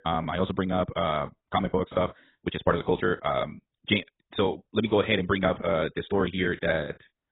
Um, I also bring up uh comic book stuff, which is part of the culture. Um, so let me go ahead and bring up uh the story here that